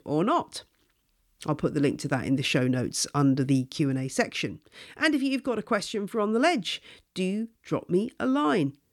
or not i'll put the link to that in the show notes under the q and a section and if you've got a question for on the ledge do drop me a line